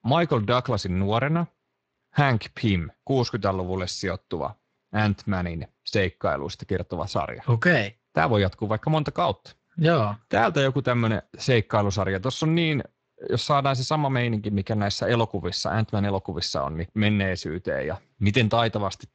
Michael Douglasin nuorena Hank Pym, 60-luvulle sijoittuva Ant-Manin seikkailuista kertova sarja. Okei. Okay. Tämä voi jatkua vaikka monta kautta. Jaa. Täältä joku tämmöinen seikkailusarja. On niin, jos saadaan se sama meininki, mikä näissä elokuvissa, Ant-Man-elokuvissa on, niin menneisyyteen ja miten taitavasti